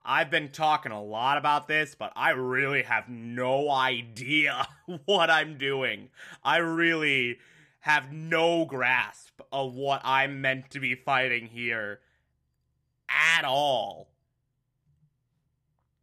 I've been talking a lot about this, but I really have no idea what I'm doing. I really have no grasp of what I'm meant to be fighting here at all.